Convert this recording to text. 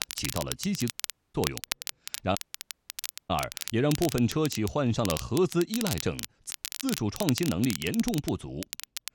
起到了积极作用。然而，也让部分车企患上了合资依赖症，自主创新能力严重不足